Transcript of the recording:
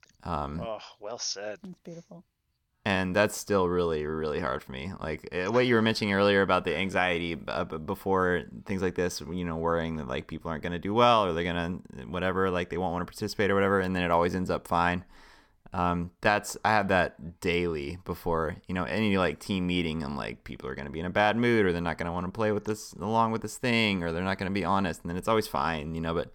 Um, oh, well said. It's beautiful. And that's still really, really hard for me. Like what you were mentioning earlier about the anxiety uh, before things like this, you know, worrying that like people aren't going to do well or they're going to whatever, like they won't want to participate or whatever. And then it always ends up fine. Um, that's, I have that daily before, you know, any like team meeting. I'm like, people are going to be in a bad mood or they're not going to want to play with this along with this thing or they're not going to be honest. And then it's always fine, you know, but